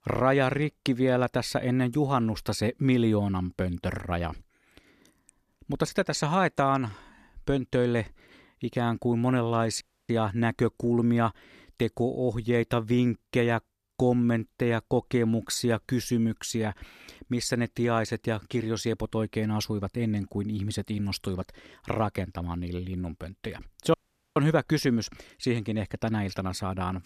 raja rikki vielä tässä ennen juhannusta se miljoonan pöntön raja. Mutta sitä tässä haetaan pöntöille ikään kuin monenlaisia näkökulmia, tekoohjeita, vinkkejä, kommentteja, kokemuksia, kysymyksiä, missä ne tiaiset ja kirjosiepot oikein asuivat ennen kuin ihmiset innostuivat rakentamaan niille linnunpönttöjä. Se on hyvä kysymys. Siihenkin ehkä tänä iltana saadaan,